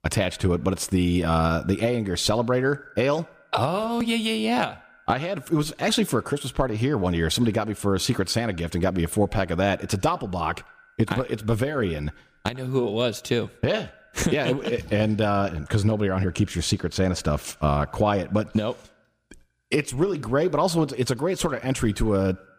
attached to it but it's the uh, the Anger celebrator ale oh yeah yeah yeah i had it was actually for a christmas party here one year somebody got me for a secret santa gift and got me a four-pack of that it's a doppelbock it's, it's bavarian i know who it was too yeah yeah and because uh, nobody around here keeps your secret santa stuff uh, quiet but nope it's really great but also it's, it's a great sort of entry to a